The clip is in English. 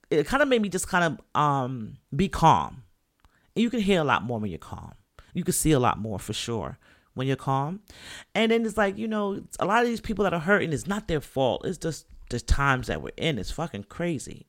it kind of made me just kind of um be calm and you can hear a lot more when you're calm you can see a lot more for sure when you're calm and then it's like you know it's a lot of these people that are hurting it's not their fault it's just the times that we're in it's fucking crazy